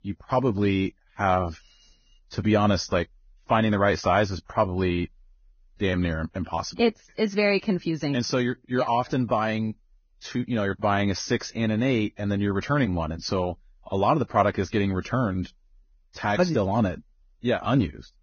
you probably have to be honest, like finding the right size is probably damn near impossible. It's it's very confusing. And so you're you're yeah. often buying two, you know, you're buying a six and an eight, and then you're returning one. And so a lot of the product is getting returned, tagged unused. still on it. Yeah, unused. unused.